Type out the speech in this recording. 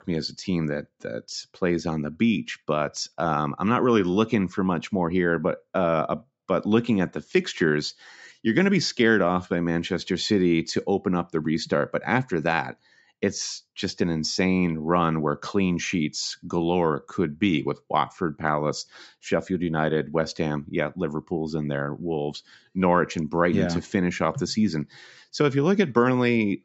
me as a team that that plays on the beach. But um, I'm not really looking for much more here. But uh, but looking at the fixtures, you're going to be scared off by Manchester City to open up the restart. But after that. It's just an insane run where clean sheets galore could be with Watford, Palace, Sheffield United, West Ham. Yeah, Liverpool's in there, Wolves, Norwich, and Brighton yeah. to finish off the season. So if you look at Burnley,